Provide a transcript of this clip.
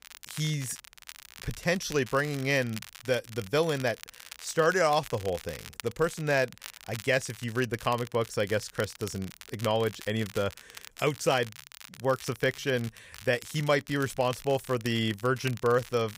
he's potentially bringing in the, the villain that started off the whole thing, the person that. I guess if you read the comic books, I guess Chris doesn't acknowledge any of the outside works of fiction that he might be responsible for the virgin birth of